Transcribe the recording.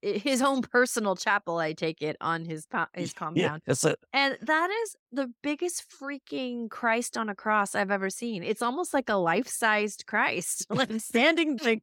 his own personal chapel. I take it on his his compound. Yeah, that's a- and that is the biggest freaking Christ on a cross I've ever seen. It's almost like a life sized Christ, like standing